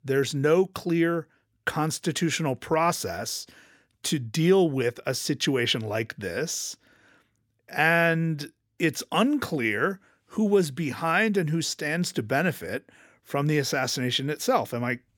there's no clear constitutional process to deal with a situation like this and it's unclear who was behind and who stands to benefit from the assassination itself am i